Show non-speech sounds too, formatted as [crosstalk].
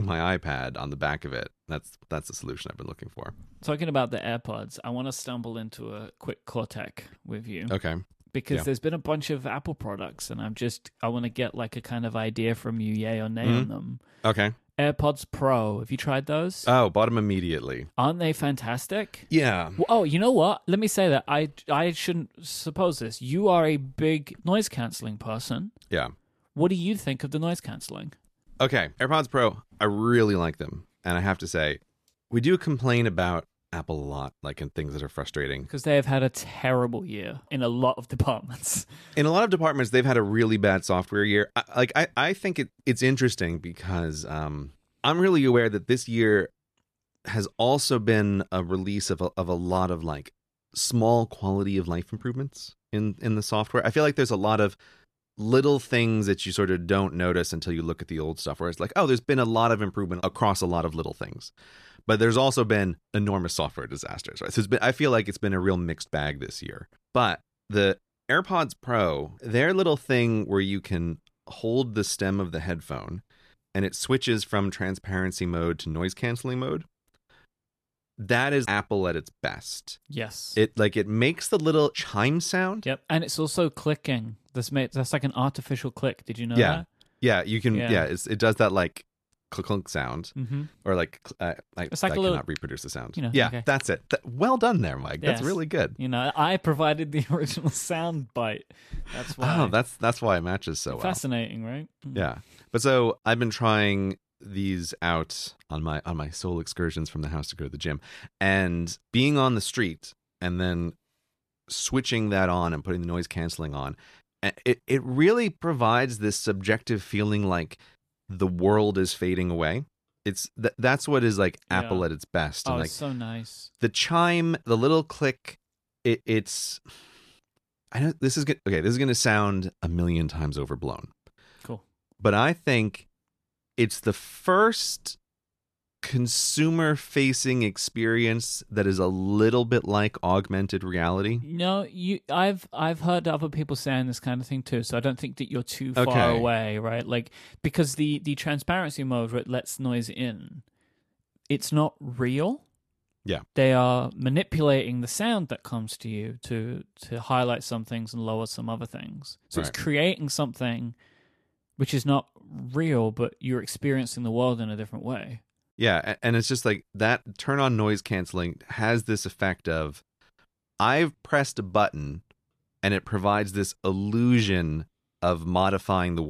my iPad on the back of it, that's that's the solution I've been looking for. Talking about the AirPods, I want to stumble into a quick cortex with you. Okay. Because yeah. there's been a bunch of Apple products, and I'm just, I want to get like a kind of idea from you, yay or nay mm-hmm. on them. Okay. AirPods Pro, have you tried those? Oh, bought them immediately. Aren't they fantastic? Yeah. Well, oh, you know what? Let me say that. I, I shouldn't suppose this. You are a big noise canceling person. Yeah. What do you think of the noise canceling? Okay. AirPods Pro, I really like them. And I have to say, we do complain about. Apple a lot like in things that are frustrating because they've had a terrible year in a lot of departments. [laughs] in a lot of departments, they've had a really bad software year. I, like I, I, think it it's interesting because um I'm really aware that this year has also been a release of a, of a lot of like small quality of life improvements in in the software. I feel like there's a lot of little things that you sort of don't notice until you look at the old stuff where it's like oh there's been a lot of improvement across a lot of little things but there's also been enormous software disasters right? so it's been, i feel like it's been a real mixed bag this year but the airpods pro their little thing where you can hold the stem of the headphone and it switches from transparency mode to noise cancelling mode that is apple at its best yes it like it makes the little chime sound yep and it's also clicking this makes, that's like an artificial click did you know yeah that? yeah you can yeah, yeah it's, it does that like clunk sound mm-hmm. or like uh, i it's like I cannot little, reproduce the sound you know, yeah okay. that's it well done there mike yes. that's really good you know i provided the original sound bite that's why. Oh, that's that's why it matches so well fascinating right mm-hmm. yeah but so i've been trying these out on my on my soul excursions from the house to go to the gym and being on the street and then switching that on and putting the noise canceling on it, it really provides this subjective feeling like the world is fading away. It's th- that's what is like Apple yeah. at its best. And oh, like, it's so nice! The chime, the little click. It, it's. I know this is good. okay. This is going to sound a million times overblown. Cool, but I think it's the first consumer facing experience that is a little bit like augmented reality no you i've I've heard other people saying this kind of thing too, so I don't think that you're too far okay. away right like because the the transparency mode where it lets noise in it's not real, yeah they are manipulating the sound that comes to you to to highlight some things and lower some other things so right. it's creating something which is not real, but you're experiencing the world in a different way. Yeah. And it's just like that turn on noise canceling has this effect of I've pressed a button and it provides this illusion of modifying the